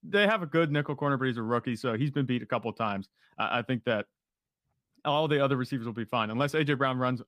they have a good nickel corner, but he's a rookie, so he's been beat a couple of times. I, I think that all the other receivers will be fine, unless A.J. Brown runs...